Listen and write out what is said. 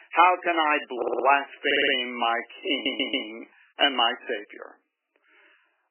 How can I blaspheme my king and my savior?